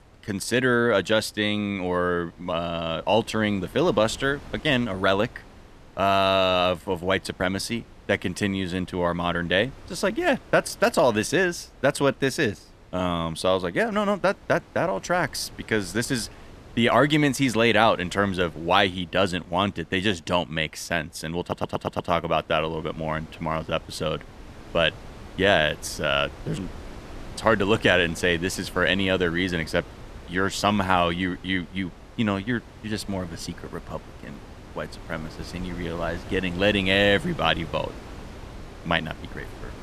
consider adjusting or uh, altering the filibuster, again, a relic uh, of, of white supremacy that continues into our modern day. Just like yeah, that's that's all this is. That's what this is. Um, so I was like, yeah, no, no, that that that all tracks because this is the arguments he's laid out in terms of why he doesn't want it, they just don't make sense. And we'll talk about that a little bit more in tomorrow's episode. But yeah, it's uh, there's it's hard to look at it and say this is for any other reason except you're somehow you you you you know, you're you're just more of a secret Republican white supremacist, and you realize getting letting everybody vote might not be great for